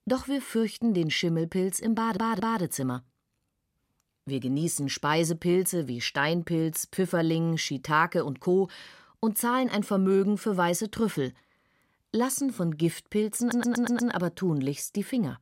Doch wir fürchten den Schimmelpilz im Badezimmer. Wir genießen Speisepilze wie Steinpilz, Püfferling, Schitake und Co. und zahlen ein Vermögen für weiße Trüffel, lassen von Giftpilzen aber tunlichst die Finger.